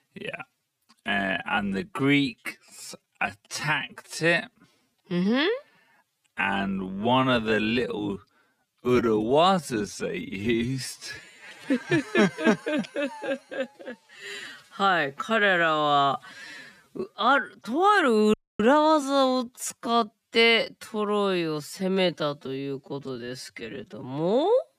and the Greeks attacked it, mm-hmm. and one of the little. They used? はい彼らはあるとある裏技を使ってトロイを攻めたということですけれども